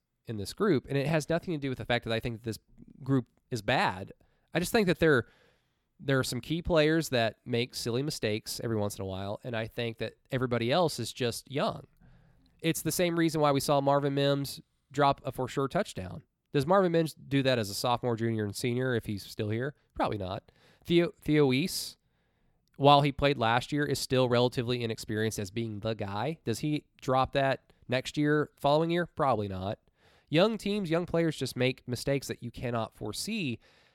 in this group and it has nothing to do with the fact that i think that this group is bad i just think that they're there are some key players that make silly mistakes every once in a while, and I think that everybody else is just young. It's the same reason why we saw Marvin Mims drop a for sure touchdown. Does Marvin Mims do that as a sophomore, junior, and senior if he's still here? Probably not. Theo, Theo Weiss, while he played last year, is still relatively inexperienced as being the guy. Does he drop that next year, following year? Probably not. Young teams, young players just make mistakes that you cannot foresee,